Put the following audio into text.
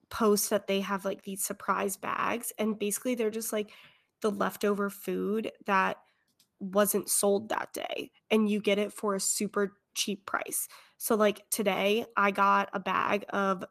post that they have like these surprise bags, and basically, they're just like the leftover food that wasn't sold that day, and you get it for a super Cheap price, so like today I got a bag of